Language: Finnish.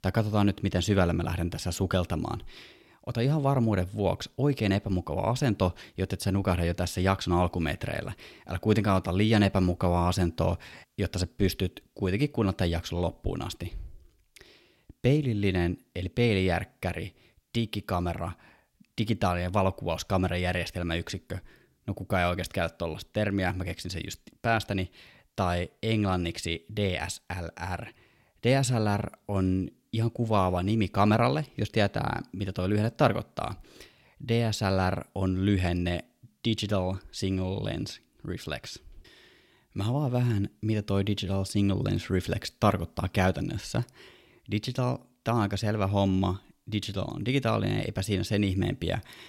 tai katsotaan nyt, miten syvällä mä lähden tässä sukeltamaan. Ota ihan varmuuden vuoksi oikein epämukava asento, jotta et sä nukahda jo tässä jakson alkumetreillä. Älä kuitenkaan ota liian epämukavaa asentoa, jotta sä pystyt kuitenkin kuunnella jakson loppuun asti. Peilillinen, eli peilijärkkäri, digikamera, digitaalinen valokuvauskamerajärjestelmäyksikkö. No kuka ei oikeasti käytä tuollaista termiä, mä keksin sen just päästäni. Tai englanniksi DSLR. DSLR on ihan kuvaava nimi kameralle, jos tietää mitä tuo lyhenne tarkoittaa. DSLR on lyhenne Digital Single Lens Reflex. Mä havaa vähän, mitä toi Digital Single Lens Reflex tarkoittaa käytännössä digital, tämä on aika selvä homma, digital on digitaalinen, eipä siinä sen ihmeempiä.